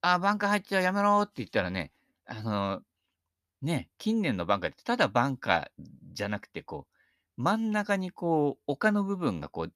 バンカー入っちゃうやめろって言ったらねあのね近年のバンカーってただバンカーじゃなくてこう真ん中にこう丘の部分がこう